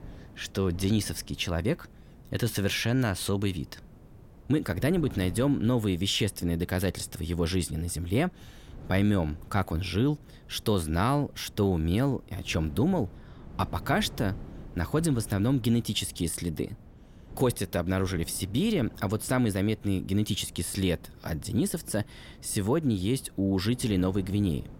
что денисовский человек – это совершенно особый вид. Мы когда-нибудь найдем новые вещественные доказательства его жизни на Земле, поймем, как он жил, что знал, что умел и о чем думал, а пока что находим в основном генетические следы. Кость это обнаружили в Сибири, а вот самый заметный генетический след от денисовца сегодня есть у жителей Новой Гвинеи.